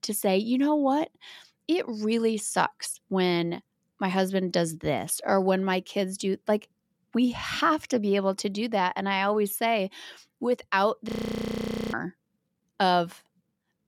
to say you know what it really sucks when my husband does this or when my kids do like we have to be able to do that and i always say Without the disclaimer of,